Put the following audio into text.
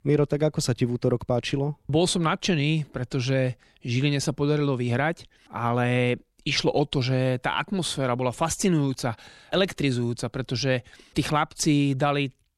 Miro, tak ako sa ti v útorok páčilo? Bol som nadšený, pretože Žiline sa podarilo vyhrať, ale išlo o to, že tá atmosféra bola fascinujúca, elektrizujúca, pretože tí chlapci dali